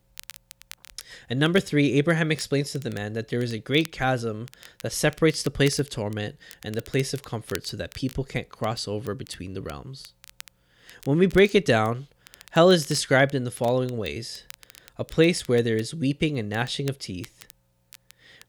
And number three, Abraham explains to the man that there is a great chasm that separates the place of torment and the place of comfort so that people can't cross over between the realms. When we break it down, hell is described in the following ways a place where there is weeping and gnashing of teeth.